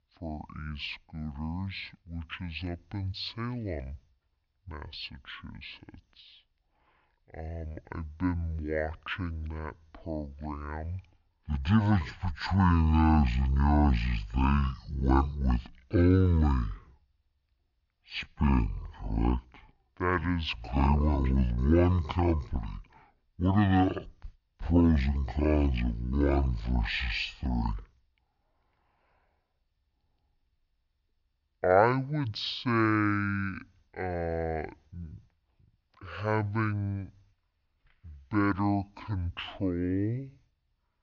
for e scooters which is up in salem massachusetts um, i've been watching that program. the difference between theirs and yours is they went with only spin correct that is correct they went with one company what are the pros and cons of one versus three i would say uh, having better control